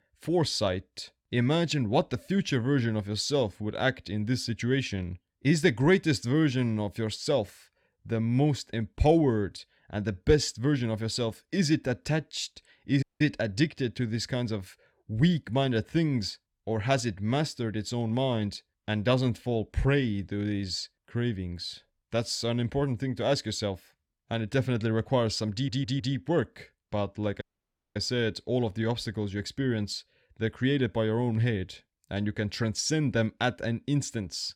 foresight. Imagine what the future version of yourself would act in this situation. Is the greatest version of yourself the most empowered and the best version of yourself? Is it attached? Is it addicted to these kinds of weak minded things? Or has it mastered its own mind? and doesn't fall prey to these cravings that's an important thing to ask yourself and it definitely requires some deep work but like i said all of the obstacles you experience they're created by your own head and you can transcend them at an instant